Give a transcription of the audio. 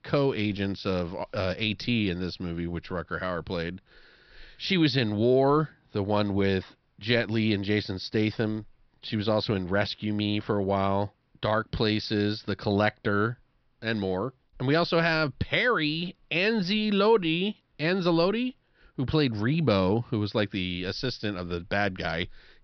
co-agents of uh, AT in this movie, which Rucker Howard played, she was in War, the one with Jet Li and Jason Statham. She was also in Rescue Me for a while, Dark Places, The Collector, and more. And we also have Perry Anzilotti, who played Rebo, who was like the assistant of the bad guy.